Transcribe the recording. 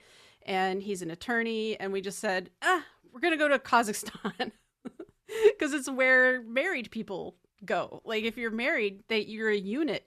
and he's an attorney and we just said ah we're going to go to kazakhstan Because it's where married people go. Like if you're married that you're a unit,